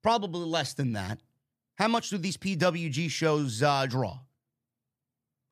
probably less than that. how much do these pwg shows uh, draw? a